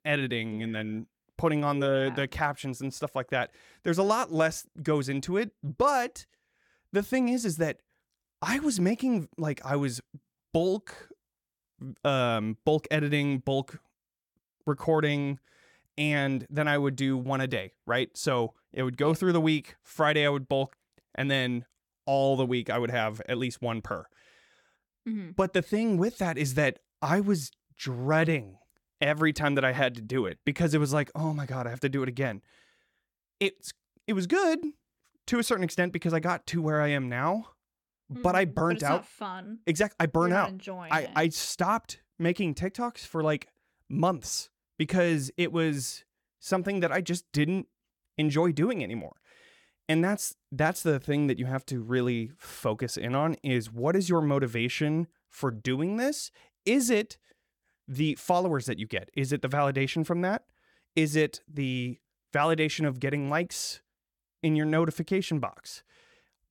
editing and then putting on the yeah. the captions and stuff like that. There's a lot less goes into it, but. The thing is is that I was making like I was bulk um bulk editing, bulk recording and then I would do one a day, right? So it would go through the week, Friday I would bulk and then all the week I would have at least one per. Mm-hmm. But the thing with that is that I was dreading every time that I had to do it because it was like, oh my god, I have to do it again. It's it was good, to a certain extent because I got to where I am now but I burnt but it's out not fun. exactly I burnt You're not out I it. I stopped making TikToks for like months because it was something that I just didn't enjoy doing anymore and that's that's the thing that you have to really focus in on is what is your motivation for doing this is it the followers that you get is it the validation from that is it the validation of getting likes in your notification box.